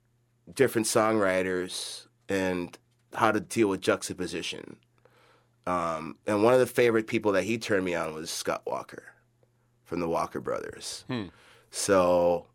different songwriters. And how to deal with juxtaposition, um, and one of the favorite people that he turned me on was Scott Walker from the Walker Brothers. Hmm. So